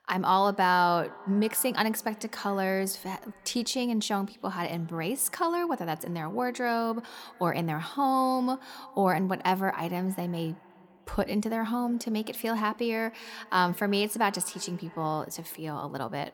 i'm all about mixing unexpected colors teaching and showing people how to embrace color whether that's in their wardrobe or in their home or in whatever items they may Put into their home to make it feel happier. Um, for me, it's about just teaching people to feel a little bit